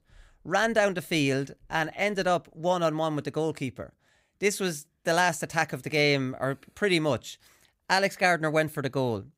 ran down the field, and ended up one on one with the goalkeeper. This was the last attack of the game, or pretty much. Alex Gardner went for the goal.